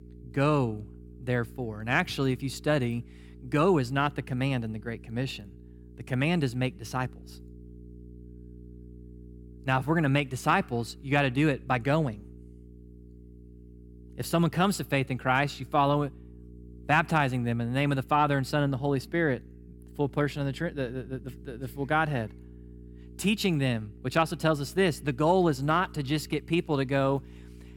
Go, therefore, and actually, if you study, go is not the command in the Great Commission. The command is make disciples. Now, if we're going to make disciples, you got to do it by going. If someone comes to faith in Christ, you follow it baptizing them in the name of the father and son and the holy spirit full portion of the, tr- the, the, the, the the full godhead teaching them which also tells us this the goal is not to just get people to go